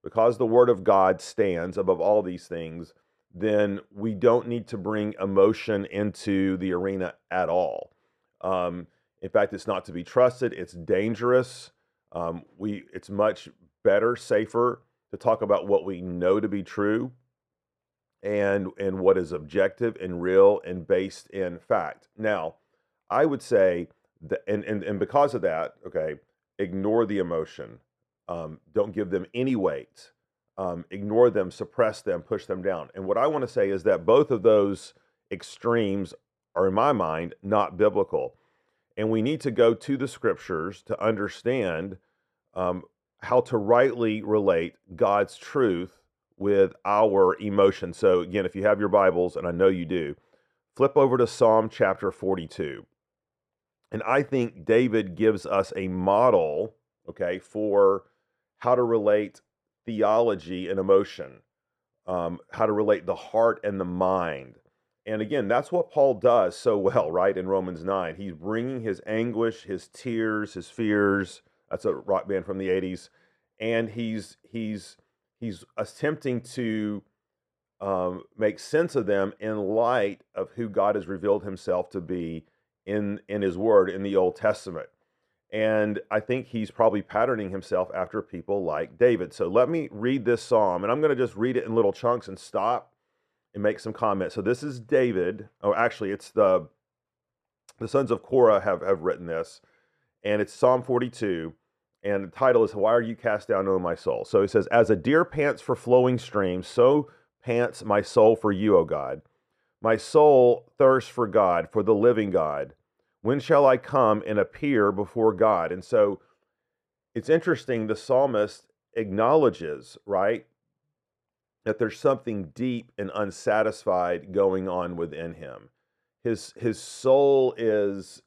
because the Word of God stands above all these things, then we don't need to bring emotion into the arena at all. Um, in fact, it's not to be trusted. It's dangerous. Um, we, it's much better, safer to talk about what we know to be true and and what is objective and real and based in fact. Now, I would say, the, and, and, and because of that, okay, ignore the emotion. Um, don't give them any weight. Um, ignore them, suppress them, push them down. And what I want to say is that both of those extremes are, in my mind, not biblical. And we need to go to the scriptures to understand um, how to rightly relate God's truth with our emotion. So, again, if you have your Bibles, and I know you do, flip over to Psalm chapter 42. And I think David gives us a model, okay, for how to relate theology and emotion, um, how to relate the heart and the mind. And again, that's what Paul does so well, right? In Romans nine, he's bringing his anguish, his tears, his fears. That's a rock band from the eighties, and he's he's he's attempting to um, make sense of them in light of who God has revealed Himself to be. In, in his word in the old testament and i think he's probably patterning himself after people like david so let me read this psalm and i'm going to just read it in little chunks and stop and make some comments so this is david oh actually it's the the sons of korah have have written this and it's psalm 42 and the title is why are you cast down o my soul so he says as a deer pants for flowing streams so pants my soul for you o god my soul thirsts for god for the living god when shall i come and appear before god and so it's interesting the psalmist acknowledges right that there's something deep and unsatisfied going on within him his his soul is